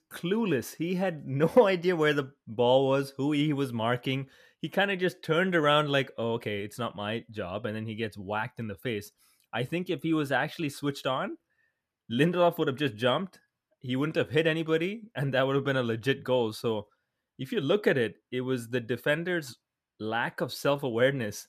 clueless. He had no idea where the ball was, who he was marking. He kind of just turned around, like, oh, okay, it's not my job. And then he gets whacked in the face. I think if he was actually switched on, Lindelof would have just jumped. He wouldn't have hit anybody, and that would have been a legit goal. So if you look at it, it was the defender's lack of self awareness